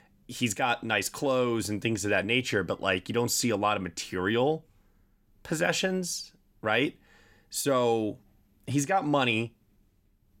He's got nice clothes and things of that nature, but like you don't see a lot of material possessions, right? So he's got money,